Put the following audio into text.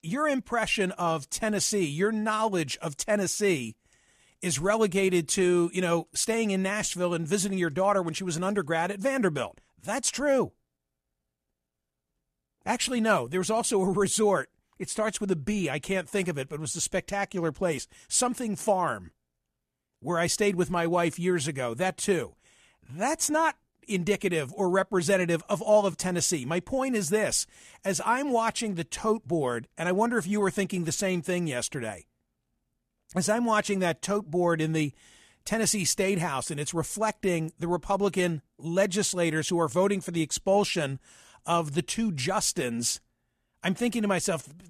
your impression of Tennessee, your knowledge of Tennessee is relegated to, you know, staying in Nashville and visiting your daughter when she was an undergrad at Vanderbilt. That's true. Actually no, there's also a resort it starts with a B, I can't think of it, but it was a spectacular place, something farm where I stayed with my wife years ago. That too. That's not indicative or representative of all of Tennessee. My point is this, as I'm watching the tote board and I wonder if you were thinking the same thing yesterday. As I'm watching that tote board in the Tennessee State House and it's reflecting the Republican legislators who are voting for the expulsion of the two Justins I'm thinking to myself,